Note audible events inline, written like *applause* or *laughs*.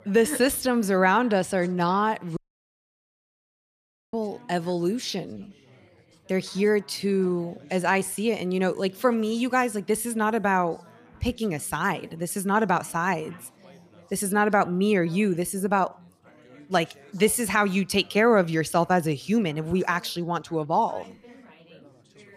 *laughs* The systems around us are not really enable evolution. They're here to, as I see it. And, you know, like for me, you guys, like this is not about picking a side. This is not about sides. This is not about me or you. This is about, like, this is how you take care of yourself as a human if we actually want to evolve.